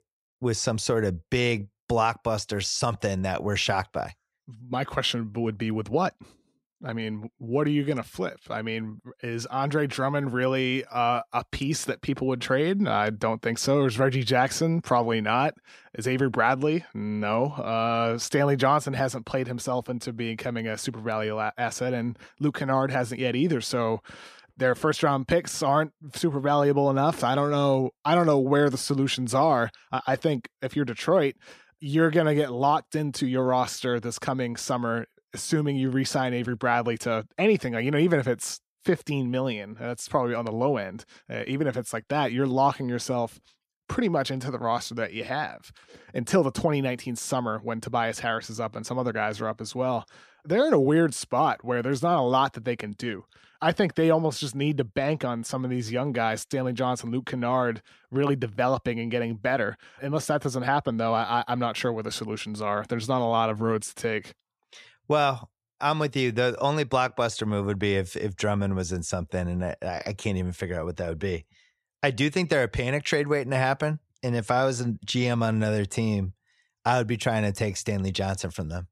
with some sort of big blockbuster something that we're shocked by? My question would be with what? i mean what are you going to flip i mean is andre drummond really uh, a piece that people would trade i don't think so is reggie jackson probably not is avery bradley no uh, stanley johnson hasn't played himself into becoming a super valuable a- asset and luke kennard hasn't yet either so their first round picks aren't super valuable enough i don't know i don't know where the solutions are i, I think if you're detroit you're going to get locked into your roster this coming summer Assuming you re sign Avery Bradley to anything, you know, even if it's 15 million, that's probably on the low end, uh, even if it's like that, you're locking yourself pretty much into the roster that you have until the 2019 summer when Tobias Harris is up and some other guys are up as well. They're in a weird spot where there's not a lot that they can do. I think they almost just need to bank on some of these young guys, Stanley Johnson, Luke Kennard, really developing and getting better. Unless that doesn't happen, though, I, I, I'm not sure where the solutions are. There's not a lot of roads to take. Well, I'm with you. The only blockbuster move would be if if Drummond was in something and I, I can't even figure out what that would be. I do think there are a panic trade waiting to happen. And if I was a GM on another team, I would be trying to take Stanley Johnson from them.